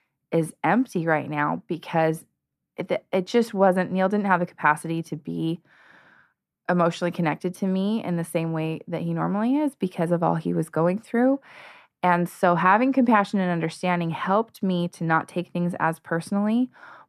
is empty right now because it, it just wasn't. Neil didn't have the capacity to be emotionally connected to me in the same way that he normally is because of all he was going through. And so having compassion and understanding helped me to not take things as personally